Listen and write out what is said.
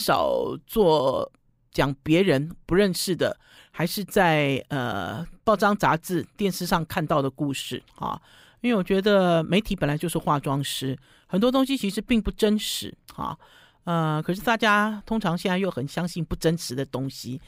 少做讲别人不认识的，还是在呃报章、杂志、电视上看到的故事啊。因为我觉得媒体本来就是化妆师，很多东西其实并不真实啊。呃，可是大家通常现在又很相信不真实的东西